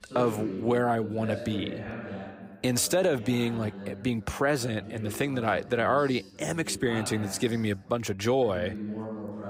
of where I want to be, instead of being like being present in the thing that I that I already am experiencing that's giving me a bunch of joy.